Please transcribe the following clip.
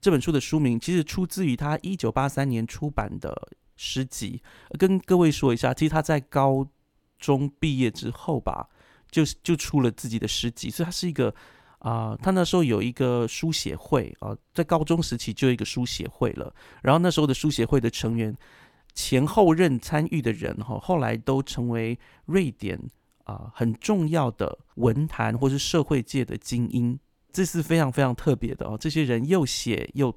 这本书的书名其实出自于他一九八三年出版的诗集，跟各位说一下，其实他在高中毕业之后吧，就就出了自己的诗集，所以他是一个啊、呃，他那时候有一个书协会啊、呃，在高中时期就有一个书协会了，然后那时候的书协会的成员前后任参与的人哈，后来都成为瑞典啊、呃、很重要的文坛或是社会界的精英。这是非常非常特别的哦！这些人又写又